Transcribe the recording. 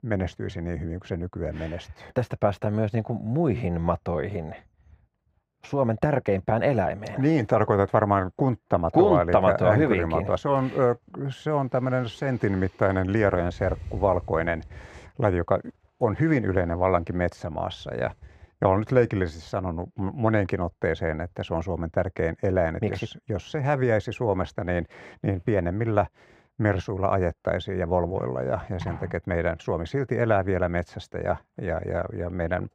menestyisi niin hyvin kuin se nykyään menestyy. Tästä päästään myös niin muihin matoihin. Suomen tärkeimpään eläimeen. Niin, tarkoitat varmaan kunttamatoa. eli on hyvinkin. Se on, se on tämmöinen sentin mittainen lierojen serkku, valkoinen laji, joka on hyvin yleinen vallankin metsämaassa. Ja, ja olen nyt leikillisesti sanonut moneenkin otteeseen, että se on Suomen tärkein eläin. Miksi? Jos, jos se häviäisi Suomesta, niin, niin pienemmillä Mersuilla ajettaisiin ja Volvoilla ja, ja, sen takia, että meidän Suomi silti elää vielä metsästä ja, ja, ja, ja, meidän